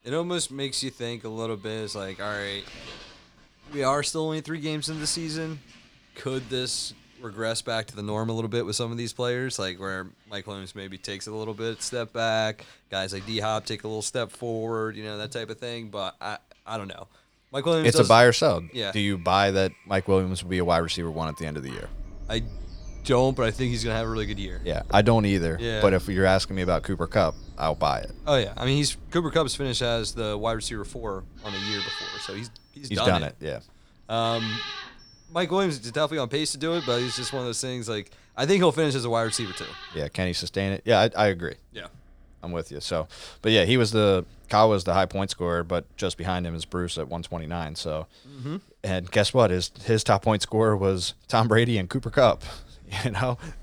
it almost makes you think a little bit is like all right we are still only three games in the season could this Regress back to the norm a little bit with some of these players, like where Mike Williams maybe takes a little bit step back. Guys like D Hop take a little step forward, you know that type of thing. But I, I don't know, Mike Williams. It's a buy or sell. Yeah. Do you buy that Mike Williams will be a wide receiver one at the end of the year? I don't, but I think he's gonna have a really good year. Yeah, I don't either. Yeah. But if you're asking me about Cooper Cup, I'll buy it. Oh yeah, I mean he's Cooper Cup's finished as the wide receiver four on a year before, so he's he's, he's done, done it. it. Yeah. Um. Mike Williams is definitely on pace to do it, but he's just one of those things. Like, I think he'll finish as a wide receiver too. Yeah, can he sustain it? Yeah, I, I agree. Yeah, I'm with you. So, but yeah, he was the Kawa's was the high point scorer, but just behind him is Bruce at 129. So, mm-hmm. and guess what? His, his top point scorer was Tom Brady and Cooper Cup. You know,